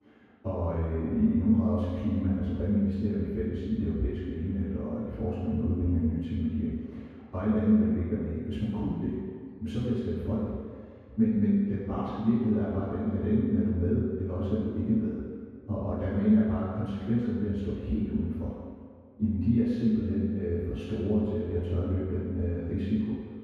Og i nogen grad også klima. Altså hvordan investerer vi fælles i det europæiske elnet og i forskning og udvikling af nye teknologier. Og alt andet vil vi ikke være med i. Hvis man kunne det, så ville jeg stemme for det. Men, men den barske virkelighed er bare den, at enten er du med, eller også er du ikke med. Og, og der mener jeg bare, at konsekvenserne er ved at stå helt udenfor jamen de er simpelthen øh, for store til, at jeg tør at løbe den øh, risiko.